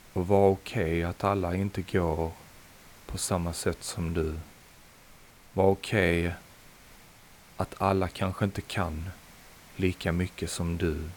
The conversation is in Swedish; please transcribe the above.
och vara okej okay att alla inte går på samma sätt som du. Var okej okay att alla kanske inte kan lika mycket som du.